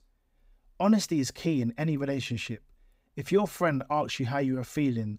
Honesty is key in any relationship. If your friend asks you how you are feeling,